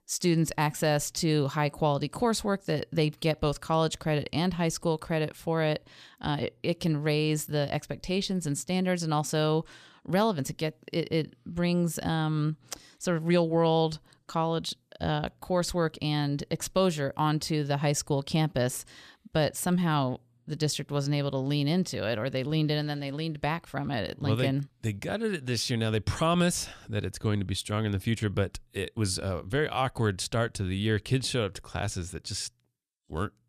students access to high quality coursework that they get both college credit and high school credit for it. Uh, it, it can raise the expectations and standards and also relevance. It, get, it, it brings um, sort of real world college. Uh, coursework and exposure onto the high school campus but somehow the district wasn't able to lean into it or they leaned in and then they leaned back from it at lincoln well, they, they gutted it this year now they promise that it's going to be strong in the future but it was a very awkward start to the year kids showed up to classes that just weren't